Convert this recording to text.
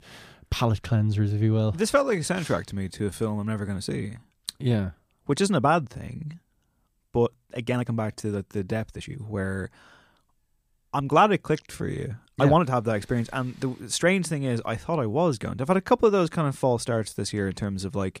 palate cleansers if you will this felt like a soundtrack to me to a film i'm never going to see yeah which isn't a bad thing but Again, I come back to the depth issue. Where I'm glad it clicked for you. Yeah. I wanted to have that experience, and the strange thing is, I thought I was going to. I've had a couple of those kind of false starts this year in terms of like,